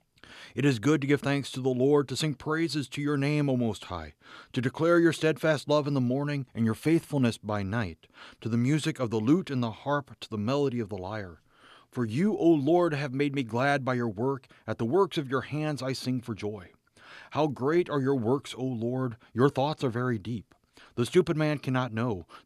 It is good to give thanks to the Lord, to sing praises to your name, O Most High, to declare your steadfast love in the morning and your faithfulness by night, to the music of the lute and the harp, to the melody of the lyre. For you, O Lord, have made me glad by your work. At the works of your hands I sing for joy. How great are your works, O Lord! Your thoughts are very deep. The stupid man cannot know.